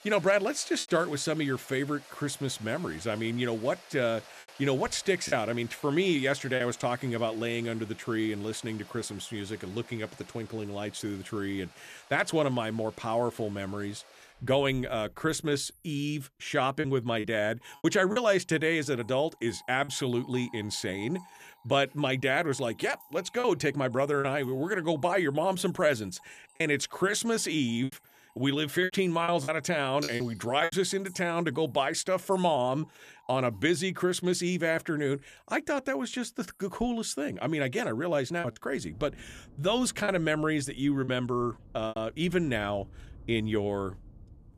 You know, Brad. Let's just start with some of your favorite Christmas memories. I mean, you know what uh, you know what sticks out. I mean, for me, yesterday I was talking about laying under the tree and listening to Christmas music and looking up at the twinkling lights through the tree, and that's one of my more powerful memories. Going uh, Christmas Eve shopping with my dad, which I realize today as an adult is absolutely insane. But my dad was like, "Yep, yeah, let's go. Take my brother and I. We're gonna go buy your mom some presents." And it's Christmas Eve we live 15 miles out of town and we drives us into town to go buy stuff for mom on a busy christmas eve afternoon i thought that was just the coolest thing i mean again i realize now it's crazy but those kind of memories that you remember uh, even now in your